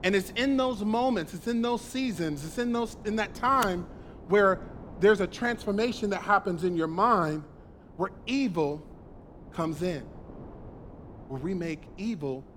And it's in those moments, it's in those seasons, it's in those in that time where there's a transformation that happens in your mind where evil comes in. Where we make evil